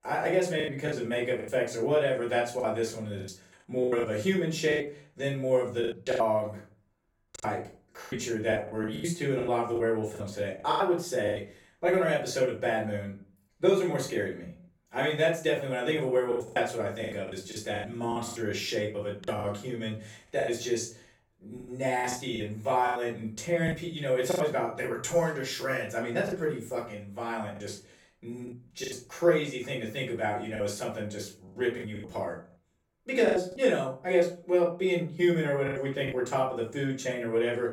i, I guess maybe because of makeup effects or whatever that's why this one is more of a human shape than more of the dog type creature that we're used to in a lot of the werewolf films today i would say like on our episode of bad moon those are more scary to me I mean, that's definitely when I think of a werewolf. That's what I think of is just that monstrous shape of a dog human that is just nasty and violent and tearing. Pe- you know, it's always about they were torn to shreds. I mean, that's a pretty fucking violent, just, just crazy thing to think about. You know, is something just ripping you apart. Because, you know, I guess, well, being human or whatever, we think we're top of the food chain or whatever.